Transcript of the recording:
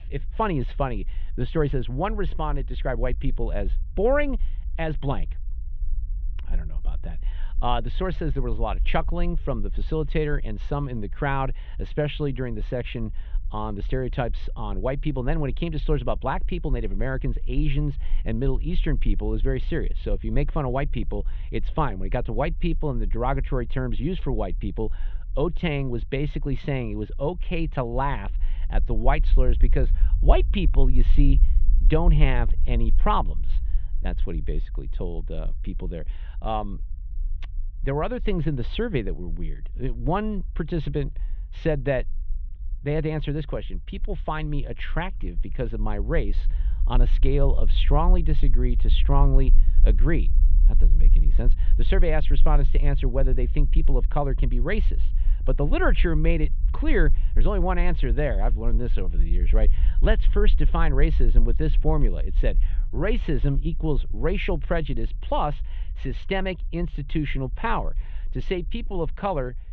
If funny is funny, the story says one respondent described white people as boring as blank. I don't know about that. Uh, the source says there was a lot of chuckling from the facilitator and some in the crowd, especially during the section on the stereotypes on white people. And then when it came to slurs about black people, Native Americans, Asians, and Middle Eastern people, it was very serious. So if you make fun of white people, it's fine. When it got to white people and the derogatory terms used for white people, O Tang was basically saying it was okay to laugh at the white slurs because white people, you see, don't have any problems. That's what he basically told uh, people there. Um, there were other things in the survey that were weird. One participant said that they had to answer this question People find me attractive because of my race on a scale of strongly disagree to strongly agree. That doesn't make any sense. The survey asked respondents to answer whether they think people of color can be racist. But the literature made it clear there's only one answer there. I've learned this over the years, right? Let's first define racism with this formula. It said, racism equals racial prejudice plus systemic institutional power. To say people of color